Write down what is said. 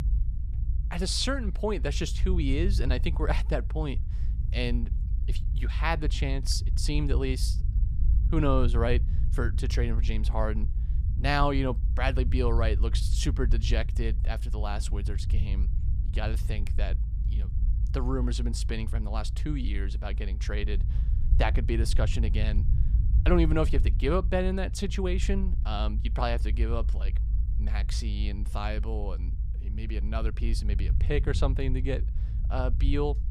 at a certain point that's just who he is and I think we're at that point. And if you had the chance, it seemed at least who knows, right, for to trade him for James Harden. Now, you know, Bradley Beal right looks super dejected after the last Wizards game. You got to think that, you know, the rumors have been spinning for him the last 2 years about getting traded. That could be discussion again. I don't even know if you have to give up Ben in that situation. Um, you'd probably have to give up like Maxi and Thibault and maybe another piece and maybe a pick or something to get uh, Beal.